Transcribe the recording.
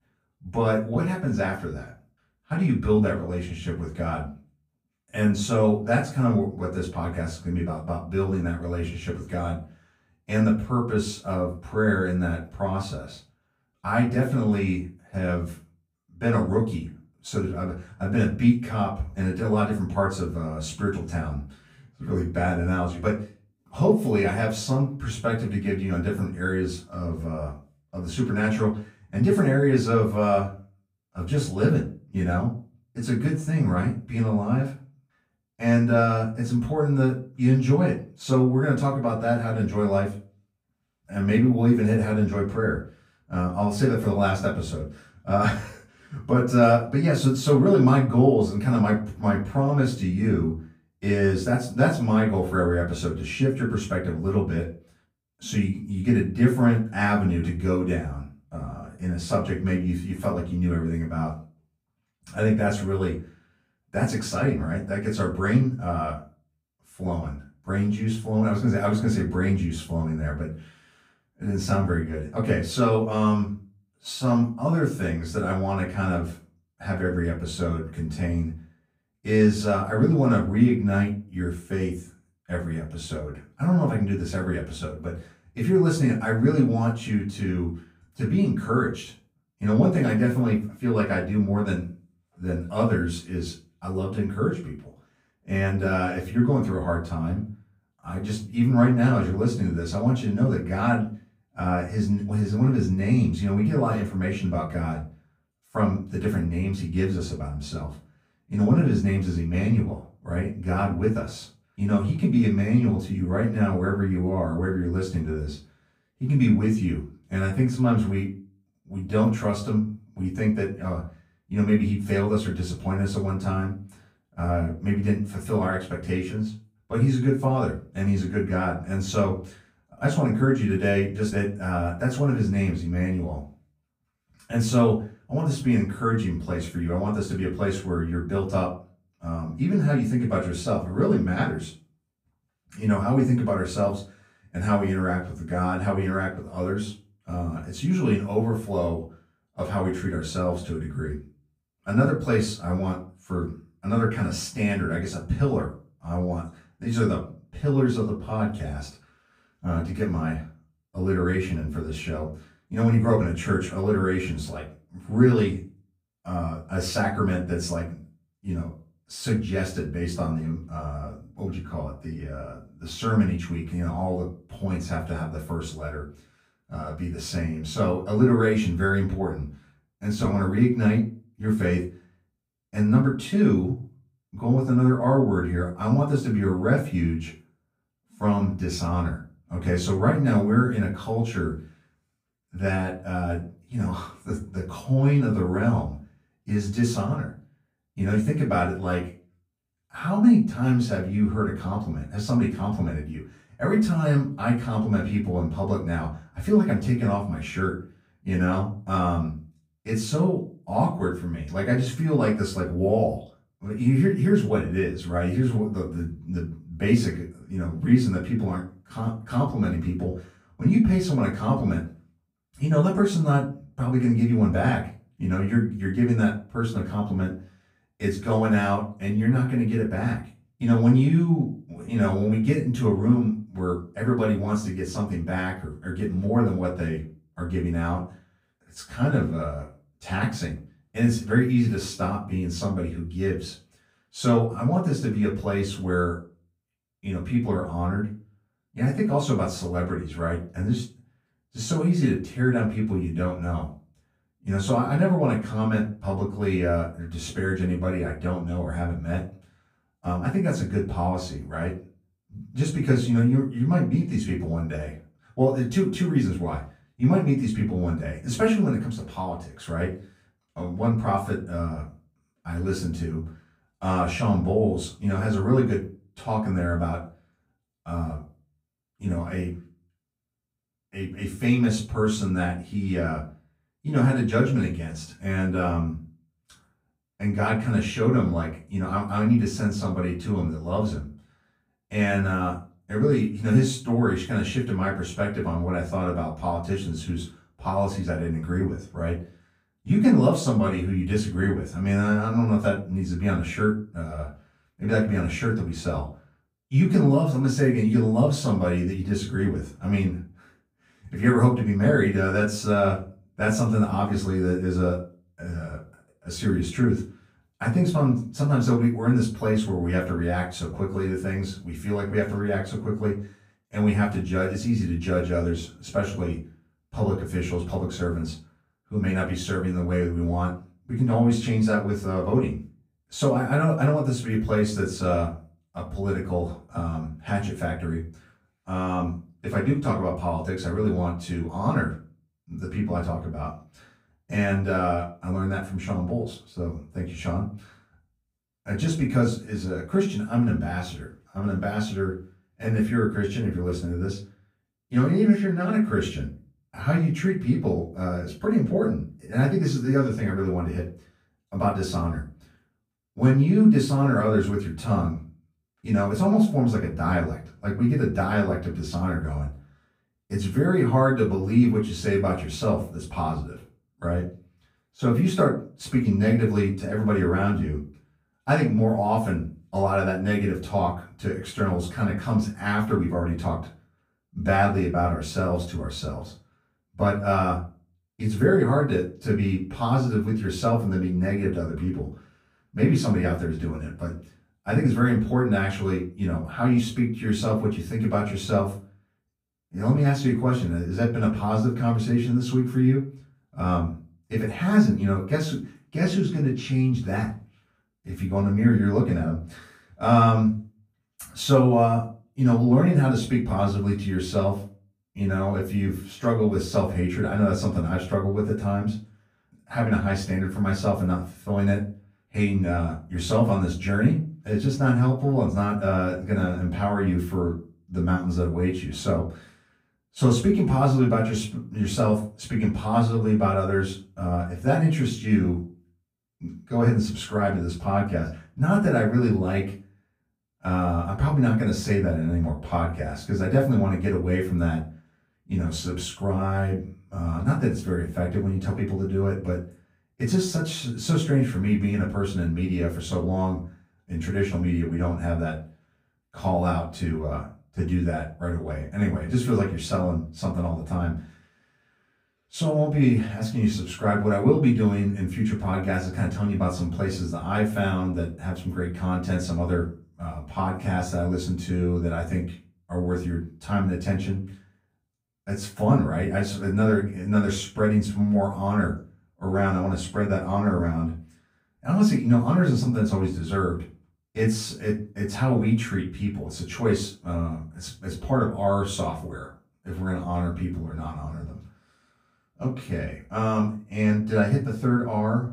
but what happens after that how do you build that relationship with god and so that's kind of what this podcast is going to be about about building that relationship with god and the purpose of prayer in that process i definitely have been a rookie so i've i've been a beat cop in a lot of different parts of a spiritual town it's a really bad analogy, but hopefully I have some perspective to give to you on different areas of uh of the supernatural and different areas of uh of just living, you know. It's a good thing, right? Being alive. And uh it's important that you enjoy it. So we're gonna talk about that, how to enjoy life. And maybe we'll even hit how to enjoy prayer. Uh, I'll save that for the last episode. Uh, but uh but yeah, so so really my goals and kind of my my promise to you is that's that's my goal for every episode to shift your perspective a little bit so you, you get a different avenue to go down uh, in a subject maybe you, you felt like you knew everything about i think that's really that's exciting right that gets our brain uh, flowing brain juice flowing i was going to say i was going to say brain juice flowing there but it didn't sound very good okay so um, some other things that i want to kind of have every episode contain is uh, i really want to reignite your faith every episode i don't know if i can do this every episode but if you're listening i really want you to to be encouraged you know one thing i definitely feel like i do more than than others is i love to encourage people and uh, if you're going through a hard time i just even right now as you're listening to this i want you to know that god uh, his, his, one of his names you know we get a lot of information about god from the different names he gives us about himself you know, one of his names is Emmanuel, right? God with us. You know, he can be Emmanuel to you right now, wherever you are, wherever you're listening to this. He can be with you. And I think sometimes we we don't trust him. We think that uh, you know, maybe he failed us or disappointed us at one time, uh, maybe didn't fulfill our expectations, but he's a good father and he's a good God. And so I just want to encourage you today, just that uh, that's one of his names, Emmanuel. And so i want this to be an encouraging place for you i want this to be a place where you're built up um, even how you think about yourself it really matters you know how we think about ourselves and how we interact with god how we interact with others uh, it's usually an overflow of how we treat ourselves to a degree another place i want for another kind of standard i guess a pillar i want these are the pillars of the podcast uh, to get my alliteration in for this show You know, when you grow up in a church, alliteration is like really uh, a sacrament that's like, you know, suggested based on the, uh, what would you call it, the the sermon each week. You know, all the points have to have the first letter uh, be the same. So, alliteration, very important. And so, I want to reignite your faith. And number two, going with another R word here, I want this to be a refuge from dishonor. Okay. So, right now, we're in a culture that uh, you know the, the coin of the realm is dishonor you know you think about it like how many times have you heard a compliment has somebody complimented you every time I compliment people in public now I feel like I'm taking off my shirt you know um, it's so awkward for me like I just feel like this like wall here, here's what it is right here's what the the, the basic you know reason that people aren't complimenting people when you pay someone a compliment, you know that person's not probably going to give you one back. You know, you're you're giving that person a compliment, it's going out and you're not going to get it back. You know, when you you know, when we get into a room where everybody wants to get something back or or get more than what they are giving out, it's kind of uh taxing and it's very easy to stop being somebody who gives. So, I want this to be a place where you know, people are honored. Yeah, I think also about celebrities, right? And this it's so easy to tear down people you don't know you know so i, I never want to comment publicly uh, or disparage anybody i don't know or haven't met um, i think that's a good policy right just because you know you, you might meet these people one day well there's two, two reasons why you might meet these people one day especially when it comes to politics right uh, one prophet uh, i listened to uh, sean bowles you know has a really good talk in there about uh, you know a a, a famous person that he uh you know had a judgment against and um and God kind of showed him like you know I, I need to send somebody to him that loves him and uh it really you know his story' kind of shifted my perspective on what I thought about politicians whose policies I didn't agree with right you can love somebody who you disagree with i mean I, I don't know if that needs to be on a shirt uh maybe that could be on a shirt that we sell you can love i am gonna say it again you can love somebody that you disagree with i mean if you ever hope to be married, uh, that's uh, that's something that obviously that is a uh, a serious truth. I think sometimes though we are in this place where we have to react so quickly to things. We feel like we have to react so quickly, and we have to judge. It's easy to judge others, especially public officials, public servants who may not be serving the way that we want. We can always change that with uh, voting. So I I don't, I don't want this to be a place that's uh, a political um, hatchet factory. Um, if I do talk about politics, I really want to honor the people I talk about. And uh, I learned that from Sean Bowles. So thank you, Sean. Uh, just because, as a Christian, I'm an ambassador. I'm an ambassador. And if you're a Christian, if you're listening to this, you know, and even if you're not a Christian, how you treat people uh, is pretty important. And I think this is the other thing I really wanted to hit about dishonor. When you dishonor others with your tongue, you know it's almost forms like a dialect like we get a dialect of dishonor going it's very hard to believe what you say about yourself that's positive right so if you start speaking negatively to everybody around you i think more often a lot of that negative talk to externals kind of comes after we've already talked badly about ourselves to ourselves but uh it's very hard to to be positive with yourself and then be negative to other people maybe somebody out there is doing it but I think it's very important, actually. You know how you speak to yourself, what you think about yourself. You know, let me ask you a question: Has that been a positive conversation this week for you? Um, if it hasn't, you know, guess guess who's going to change that? If you go in the mirror, you're looking at them. Um, so uh, you know, learning how to speak positively to yourself. You know, if you've struggled with self hatred, I know that's something I've struggled with at times. Having a high standard for myself and not fulfilling it, hating uh, yourself on this journey. It's just not helpful. and It's not uh, going to empower you for the mountains that await you. So, so speaking positively about your, yourself, speaking positively about others. Uh, if that interests you, go ahead and subscribe to this podcast. Not that I really like. Uh, I'm probably not going to say that in any more podcasts because I definitely want to get away from that. You know, subscribe. Uh, not that it's very effective when you tell people to do it, but it's just such so strange for me being a person in media for so long. In traditional media, we don't have that call out to uh, to do that right away anyway it just feels like you're selling something all the time so I won't be asking you to subscribe what I will be doing in future podcasts is kind of telling you about some places that I've found that have some great content some other uh, podcasts that I listen to that I think are worth your time and attention It's fun right I just another another spreading some more honor around I want to spread that honor around and I want to say you know honor isn't something that's always deserved. It's it it's how we treat people. It's a choice. Uh, it's, it's part of our software if we're going to honor people or not honor them. Okay. Um. And did I hit the third R?